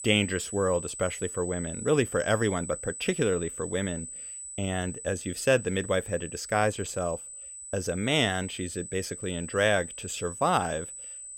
dangerous world, especially for women, really for everyone, but particularly for women. And as you've said, the midwife had to disguise herself as a man, she's basically in drag to survive.